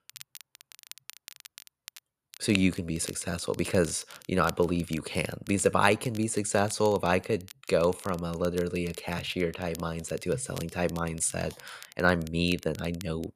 So you can be successful because, you know, I believe you can. Because if I can be successful, if I could go from a literally a cashier type mindset to a selling type mindset and I'm me, then I know